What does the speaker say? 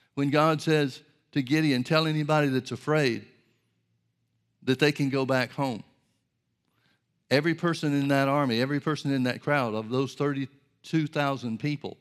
When God says to Gideon, Tell anybody that's afraid that they can go back home. Every person in that army, every person in that crowd, of those 32,000 people,